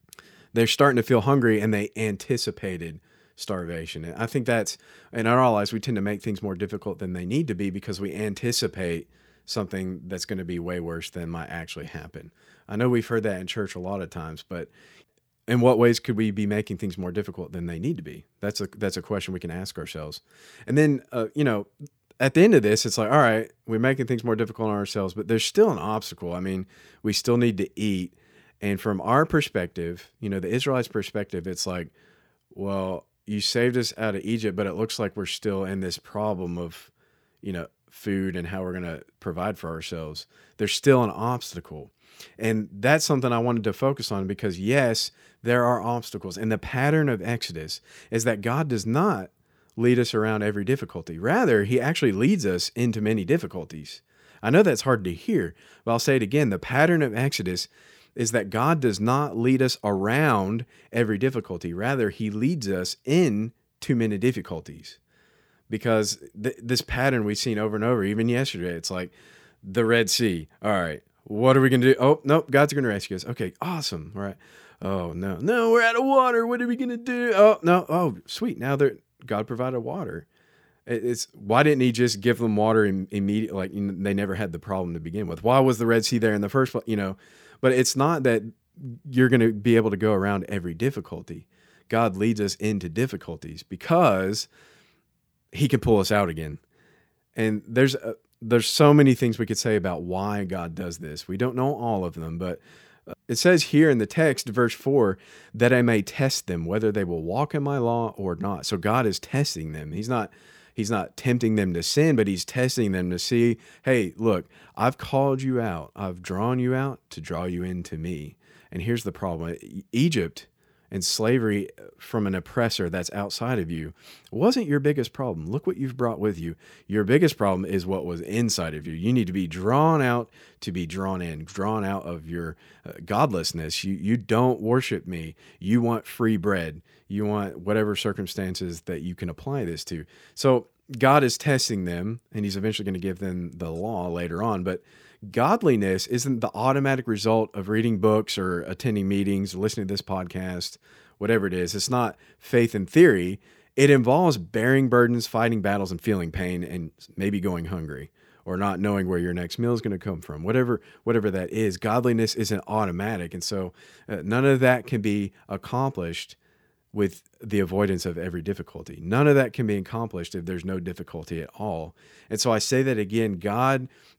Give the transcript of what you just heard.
They're starting to feel hungry, and they anticipated starvation. And I think that's in our lives we tend to make things more difficult than they need to be because we anticipate something that's going to be way worse than might actually happen. I know we've heard that in church a lot of times, but in what ways could we be making things more difficult than they need to be? That's a that's a question we can ask ourselves. And then uh, you know, at the end of this, it's like, all right, we're making things more difficult on ourselves, but there's still an obstacle. I mean, we still need to eat. And from our perspective, you know, the Israelites' perspective, it's like, well, you saved us out of Egypt, but it looks like we're still in this problem of, you know, food and how we're gonna provide for ourselves. There's still an obstacle. And that's something I wanted to focus on because, yes, there are obstacles. And the pattern of Exodus is that God does not lead us around every difficulty, rather, He actually leads us into many difficulties. I know that's hard to hear, but I'll say it again. The pattern of Exodus. Is that God does not lead us around every difficulty? Rather, he leads us in too many difficulties. Because th- this pattern we've seen over and over, even yesterday, it's like the Red Sea. All right, what are we going to do? Oh, nope, God's going to rescue us. Okay, awesome. All right. Oh, no, no, we're out of water. What are we going to do? Oh, no. Oh, sweet. Now God provided water. It's why didn't he just give them water immediately? Like they never had the problem to begin with. Why was the Red Sea there in the first place? You know, but it's not that you're going to be able to go around every difficulty. God leads us into difficulties because He can pull us out again. And there's uh, there's so many things we could say about why God does this. We don't know all of them, but uh, it says here in the text, verse four, that I may test them whether they will walk in my law or not. So God is testing them. He's not. He's not tempting them to sin, but he's testing them to see hey, look, I've called you out. I've drawn you out to draw you into me. And here's the problem e- Egypt and slavery from an oppressor that's outside of you wasn't your biggest problem. Look what you've brought with you. Your biggest problem is what was inside of you. You need to be drawn out to be drawn in, drawn out of your uh, godlessness. You you don't worship me. You want free bread. You want whatever circumstances that you can apply this to. So, God is testing them and he's eventually going to give them the law later on, but Godliness isn't the automatic result of reading books or attending meetings, listening to this podcast, whatever it is. It's not faith in theory. It involves bearing burdens, fighting battles, and feeling pain, and maybe going hungry or not knowing where your next meal is going to come from. Whatever, whatever that is. Godliness isn't automatic, and so uh, none of that can be accomplished. With the avoidance of every difficulty. None of that can be accomplished if there's no difficulty at all. And so I say that again God,